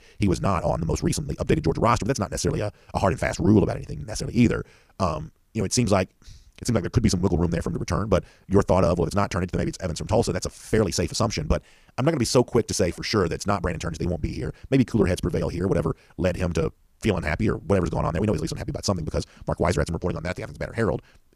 he was not on the most recently updated Georgia roster, but that's not necessarily a, a hard and fast rule about anything, necessarily either. Um, you know, it seems like it seems like there could be some wiggle room there for him to return, but your thought of, well, if it's not Turnage, then maybe it's Evans from Tulsa. That's a fairly safe assumption, but I'm not going to be so quick to say for sure that it's not Brandon Turnage. They won't be here. Maybe cooler heads prevail here, whatever. Led him to feel unhappy, or whatever's going on there. We know he's at least unhappy about something because Mark Weiser had some reporting on that at the Athens Banner Herald.